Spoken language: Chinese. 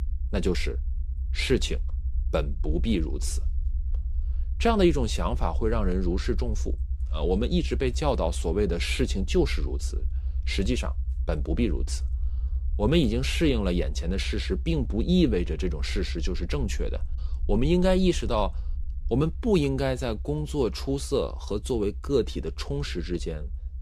，那就是，事情。本不必如此，这样的一种想法会让人如释重负。啊，我们一直被教导，所谓的事情就是如此，实际上本不必如此。我们已经适应了眼前的事实，并不意味着这种事实就是正确的。我们应该意识到，我们不应该在工作出色和作为个体的充实之间